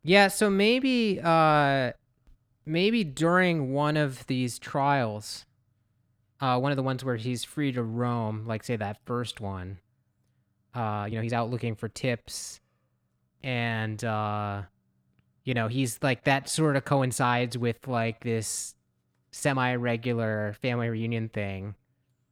yeah so maybe uh maybe during one of these trials uh one of the ones where he's free to roam like say that first one uh you know he's out looking for tips and uh you know he's like that sort of coincides with like this semi-regular family reunion thing